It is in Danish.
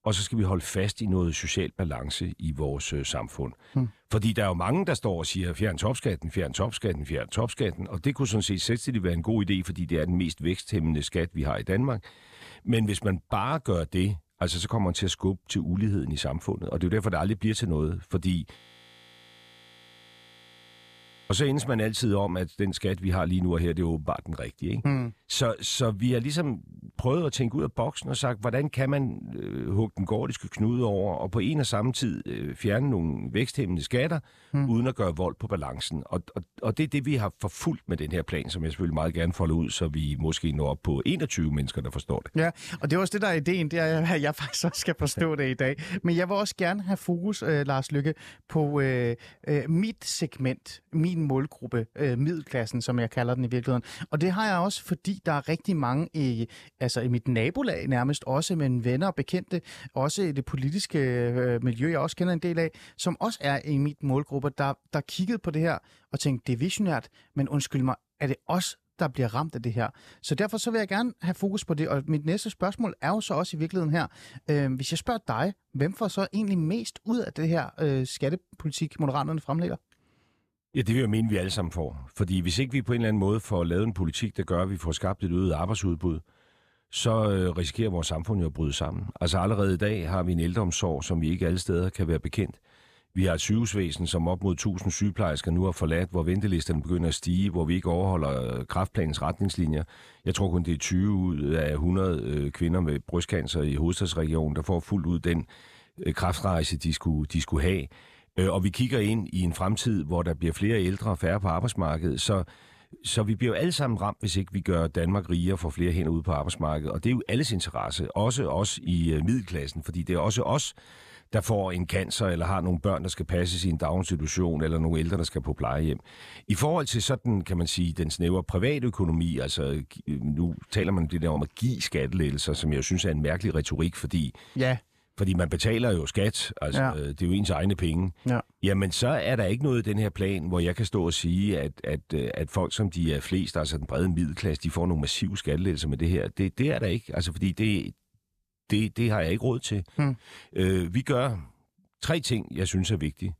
og så skal vi holde fast i noget social balance i vores øh, samfund. Hmm. Fordi der er jo mange, der står og siger, fjern topskatten, fjern topskatten, fjern topskatten, og det kunne sådan set selvstændig være en god idé, fordi det er den mest væksthæmmende skat, vi har i Danmark. Men hvis man bare gør det, altså Så kommer man til at skubbe til uligheden i samfundet, og det er jo derfor, der aldrig bliver til noget, fordi Og så endes man altid om, at den skat, vi har lige nu og her, det er åbenbart den rigtige. Ikke? Mm. Så, så vi har ligesom prøvet at tænke ud af boksen og sagt, hvordan kan man øh, hugge den gårde, knude over, og på en og samme tid øh, fjerne nogle væksthæmmende skatter, mm. uden at gøre vold på balancen. Og, og, og det er det, vi har forfulgt med den her plan, som jeg selvfølgelig meget gerne folder ud, så vi måske når op på 21 mennesker, der forstår det. Ja, og det er også det, der er ideen, det er, at jeg faktisk også skal forstå det i dag. Men jeg vil også gerne have fokus, æh, Lars Lykke, på øh, mit segment, mit en målgruppe, øh, middelklassen, som jeg kalder den i virkeligheden. Og det har jeg også, fordi der er rigtig mange i, altså i mit nabolag nærmest, også men venner og bekendte, også i det politiske øh, miljø, jeg også kender en del af, som også er i mit målgruppe, der der kiggede på det her og tænkte, det er visionært, men undskyld mig, er det os, der bliver ramt af det her? Så derfor så vil jeg gerne have fokus på det, og mit næste spørgsmål er jo så også i virkeligheden her. Øh, hvis jeg spørger dig, hvem får så egentlig mest ud af det her øh, skattepolitik, Moderaterne fremlægger? Ja, det vil jeg mene, vi alle sammen får. Fordi hvis ikke vi på en eller anden måde får lavet en politik, der gør, at vi får skabt et øget arbejdsudbud, så risikerer vores samfund jo at bryde sammen. Altså allerede i dag har vi en ældreomsorg, som vi ikke alle steder kan være bekendt. Vi har et som op mod 1000 sygeplejersker nu har forladt, hvor ventelisterne begynder at stige, hvor vi ikke overholder kraftplanens retningslinjer. Jeg tror kun, det er 20 ud af 100 kvinder med brystcancer i hovedstadsregionen, der får fuldt ud den kraftrejse, de skulle, de skulle have og vi kigger ind i en fremtid, hvor der bliver flere ældre og færre på arbejdsmarkedet, så, så vi bliver jo alle sammen ramt, hvis ikke vi gør Danmark rigere og får flere hen ud på arbejdsmarkedet. Og det er jo alles interesse, også os i middelklassen, fordi det er også os, der får en cancer eller har nogle børn, der skal passe i en daginstitution eller nogle ældre, der skal på plejehjem. I forhold til sådan, kan man sige, den snævre private økonomi, altså nu taler man det der om at give skattelettelser, som jeg synes er en mærkelig retorik, fordi ja. Fordi man betaler jo skat, altså ja. øh, det er jo ens egne penge. Ja. Jamen så er der ikke noget i den her plan, hvor jeg kan stå og sige, at at, at folk som de er flest, altså den brede middelklasse, de får nogle massive skatteledelser med det her. Det, det er der ikke. altså Fordi det, det, det har jeg ikke råd til. Hmm. Øh, vi gør tre ting, jeg synes er vigtige.